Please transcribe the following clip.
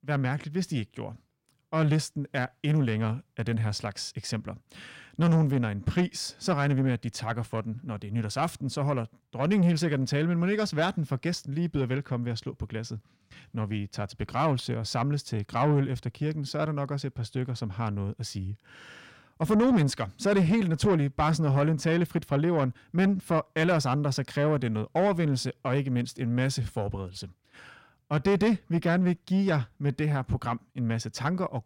være mærkeligt, hvis de ikke gjorde. Og listen er endnu længere af den her slags eksempler. Når nogen vinder en pris, så regner vi med, at de takker for den. Når det er nytårsaften, så holder dronningen helt sikkert en tale, men må det ikke også være den, for gæsten lige byder velkommen ved at slå på glasset. Når vi tager til begravelse og samles til gravøl efter kirken, så er der nok også et par stykker, som har noget at sige. Og for nogle mennesker, så er det helt naturligt bare sådan at holde en tale frit fra leveren, men for alle os andre, så kræver det noget overvindelse og ikke mindst en masse forberedelse. Og det er det, vi gerne vil give jer med det her program. En masse tanker og